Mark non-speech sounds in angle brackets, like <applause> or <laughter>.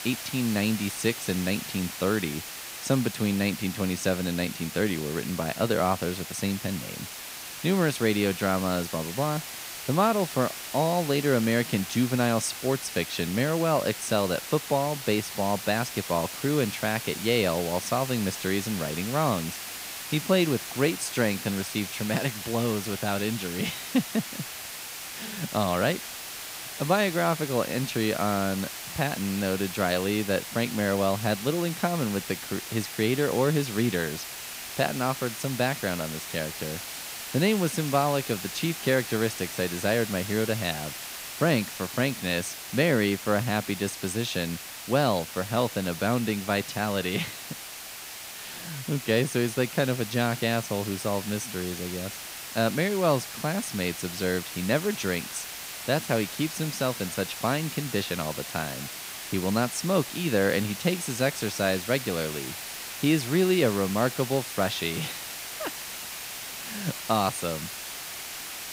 and 1930. Some between 1927 and 1930 were written by other authors with the same pen name. Numerous radio dramas. Blah blah blah the model for all later american juvenile sports fiction merriwell excelled at football baseball basketball crew and track at yale while solving mysteries and righting wrongs he played with great strength and received traumatic blows without injury. <laughs> all right a biographical entry on patton noted dryly that frank merriwell had little in common with the cr- his creator or his readers patton offered some background on his character. The name was symbolic of the chief characteristics I desired my hero to have. Frank for frankness, Mary for a happy disposition, Well for health and abounding vitality. <laughs> okay, so he's like kind of a jock asshole who solved mysteries, I guess. Uh, Mary Wells' classmates observed he never drinks. That's how he keeps himself in such fine condition all the time. He will not smoke either, and he takes his exercise regularly. He is really a remarkable freshie. <laughs> Awesome.